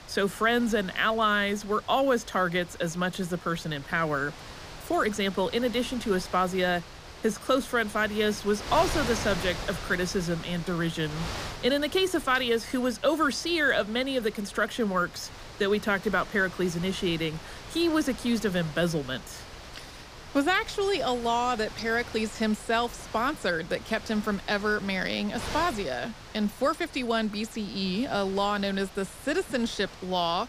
so friends and allies were always targets as much as the person in power. For example, in addition to Aspasia, his close friend Phidias was also the subject of criticism and derision and in the case of Phidias who was overseer of many of the construction works that we talked about Pericles initiating he was accused of embezzlement was actually a law that Pericles himself sponsored that kept him from ever marrying Aspasia in 451 BCE, a law known as the Citizenship Law